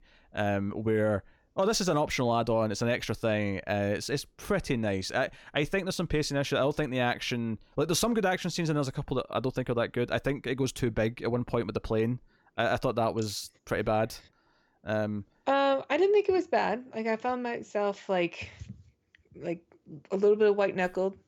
where, oh, this is an optional add-on. It's an extra thing. Uh, it's it's pretty nice. I, I think there's some pacing issues. I don't think the action like there's some good action scenes and there's a couple that I don't think are that good. I think it goes too big at one point with the plane. I, I thought that was pretty bad. Um, uh, I didn't think it was bad. Like I found myself like like a little bit white knuckled